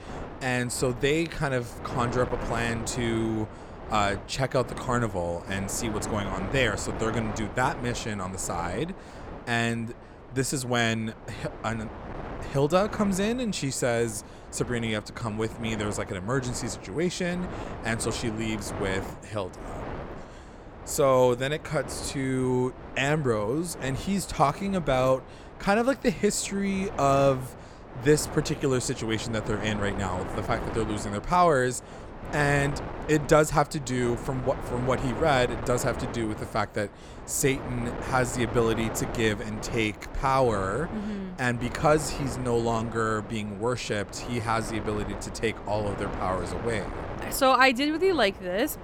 And so they kind of conjure up a plan to uh, check out the carnival and see what's going on there. So they're going to do that mission on the side. And this is when Hilda comes in and she says, Sabrina, you have to come with me. There's like an emergency situation. And so she leaves with Hilda. So then it cuts to Ambrose and he's talking about kind of like the history of this particular situation that they're in right now, the fact that they're losing their powers. And it does have to do from what from what he read, it does have to do with the fact that Satan has the ability to give and take power. Mm-hmm. And because he's no longer being worshipped, he has the ability to take all of their powers away. So I did really like this